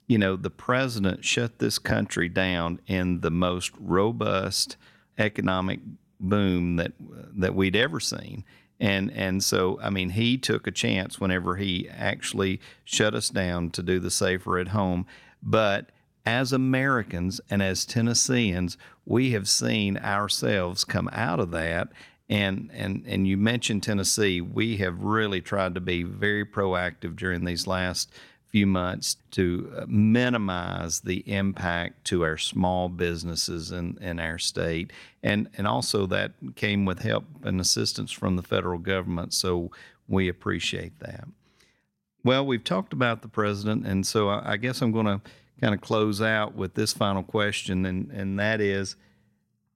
you know the president shut this country down in the most robust economic boom that that we'd ever seen and and so I mean he took a chance whenever he actually shut us down to do the safer at home. But as Americans and as Tennesseans, we have seen ourselves come out of that and and, and you mentioned Tennessee. We have really tried to be very proactive during these last Few months to minimize the impact to our small businesses in, in our state. And, and also, that came with help and assistance from the federal government, so we appreciate that. Well, we've talked about the president, and so I guess I'm going to kind of close out with this final question, and, and that is